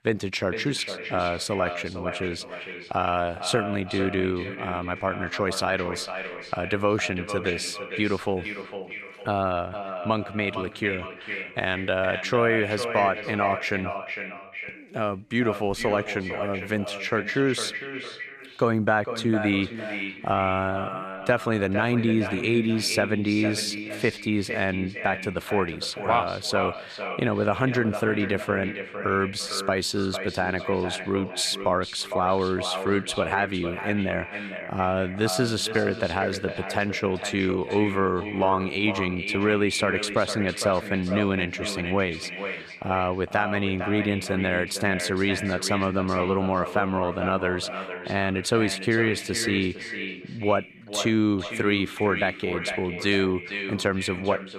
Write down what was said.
vintage chartreuse uh, selection, which is uh, certainly due to uh, my partner Troy Seidel's uh, devotion to this beautiful uh, monk made liqueur. And uh, Troy has bought an auction, a beautiful selection of vintage chartreuse going back to the uh, definitely the 90s, the 80s, 70s, 50s, and back to the 40s. Wow. Uh, so, you know, with 130 different herbs, spices, botanicals, roots, sparks, flowers, fruits, what have you in there, uh, this is a spirit that has the potential to over long aging to really start expressing itself in new and interesting ways. Uh, with that many ingredients in there, it stands to reason that some of them are a little more ephemeral than others. and it's always curious to see what Two, three, four decades will do in terms of what